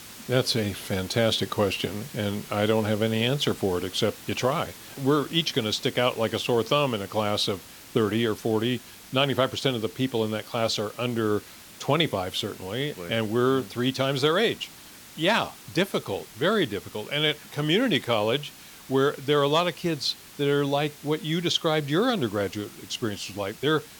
That's a fantastic question. And I don't have any answer for it except you try. We're each going to stick out like a sore thumb in a class of 30 or 40. 95% of the people in that class are under 25, certainly, and we're three times their age. Yeah, difficult, very difficult. And at community college, where there are a lot of kids that are like what you described your undergraduate experience was like they're